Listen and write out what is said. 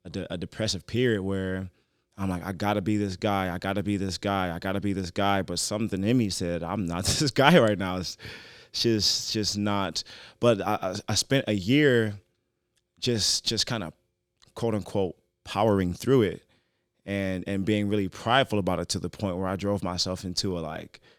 a, de- a depressive period where i'm like i got to be this guy i got to be this guy i got to be this guy but something in me said i'm not this guy right now It's just, just not but i i spent a year just just kind of quote unquote powering through it and and being really prideful about it to the point where I drove myself into a like,